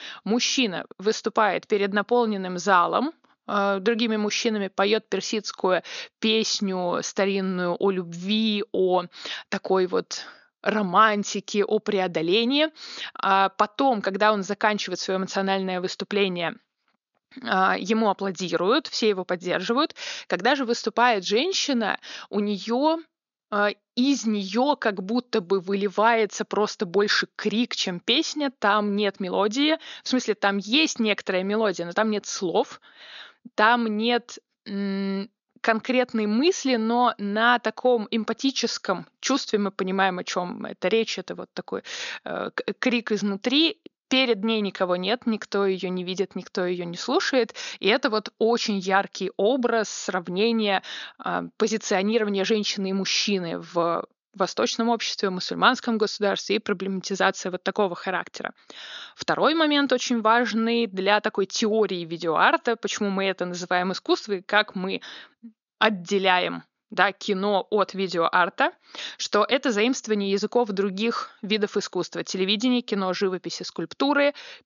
Мужчина выступает перед наполненным залом другими мужчинами, поет персидскую песню старинную о любви, о такой вот романтике, о преодолении. А потом, когда он заканчивает свое эмоциональное выступление, ему аплодируют, все его поддерживают. Когда же выступает женщина, у нее из нее как будто бы выливается просто больше крик, чем песня. Там нет мелодии. В смысле, там есть некоторая мелодия, но там нет слов. Там нет конкретной мысли, но на таком эмпатическом чувстве мы понимаем, о чем это речь, это вот такой э, крик изнутри. Перед ней никого нет, никто ее не видит, никто ее не слушает. И это вот очень яркий образ сравнения э, позиционирования женщины и мужчины в в восточном обществе, в мусульманском государстве и проблематизация вот такого характера. Второй момент очень важный для такой теории видеоарта, почему мы это называем искусство и как мы отделяем да, кино от видеоарта, что это заимствование языков других видов искусства, телевидения, кино живописи, скульптуры,